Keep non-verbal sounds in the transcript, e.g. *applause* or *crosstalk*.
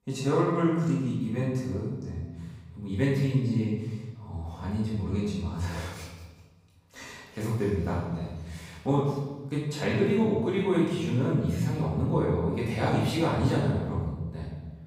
이제 얼굴 그리기 이벤트, 네. 뭐 이벤트인지 어 아닌지 모르겠지만 *laughs* 계속됩니다. 네. 뭐그잘 그리고 못 그리고의 기준은 이 세상에 없는 거예요. 이게 대학 입시가 아니잖아요, 여러분. 네.